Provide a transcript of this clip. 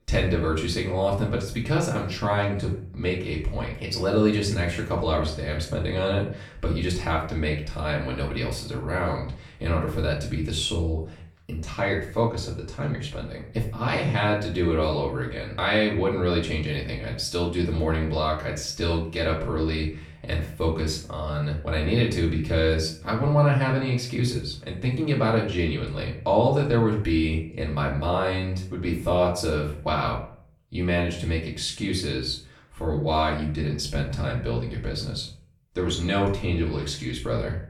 tend to virtue signal often, but it's because I'm trying to make a point. It's literally just an extra couple hours a day I'm spending on it, but you just have to make time when nobody else is around in order for that to be the sole Entire focus of the time you're spending. If I had to do it all over again, I wouldn't really change anything. I'd still do the morning block. I'd still get up early and focus on what I needed to because I wouldn't want to have any excuses. And thinking about it genuinely, all that there would be in my mind would be thoughts of, wow, you managed to make excuses for why you didn't spend time building your business. There was no tangible excuse, brother.